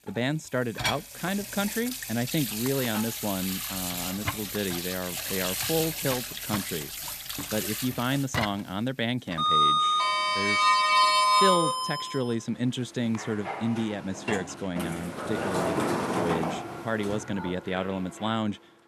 the band started out kind of country and i think really on this one uh, on this little ditty they are they are full tilt country but if you find the song on their bandcamp page there's Still texturally some interesting sort of indie atmospherics going on, particularly through the bridge. The party was gonna be at the Outer Limits Lounge.